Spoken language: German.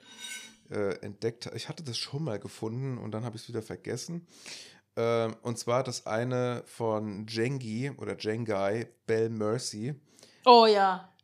äh, entdeckt habe. Ich hatte das schon mal gefunden und dann habe ich es wieder vergessen. Ähm, und zwar das eine von Jengi oder Jengai Bell Mercy. Oh ja.